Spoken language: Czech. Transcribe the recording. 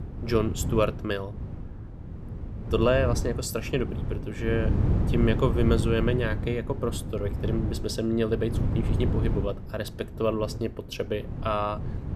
John Stuart Mill Tohle je vlastně jako strašně dobrý, protože tím jako vymezujeme nějaký jako prostor, ve kterým bychom se měli být schopni všichni pohybovat a respektovat vlastně potřeby a